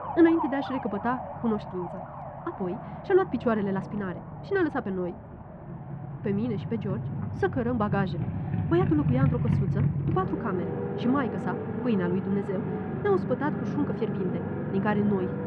înainte de a-și recăpăta cunoștința. Apoi și-a luat picioarele la spinare și ne-a lăsat pe noi, pe mine și pe George, să cărăm bagajele. Băiatul locuia într-o căsuță cu patru camere și maică sa, pâinea lui Dumnezeu, ne-a ospătat cu șuncă fierbinte, din care noi